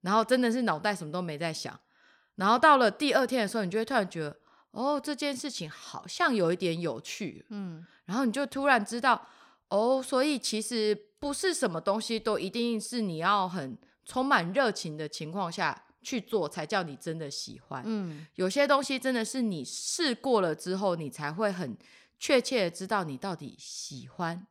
然后真的是脑袋什么都没在想，然后到了第二天的时候，你就会突然觉得哦这件事情好像有一点有趣，嗯，然后你就突然知道哦，所以其实。不是什么东西都一定是你要很充满热情的情况下去做才叫你真的喜欢。嗯，有些东西真的是你试过了之后，你才会很确切的知道你到底喜欢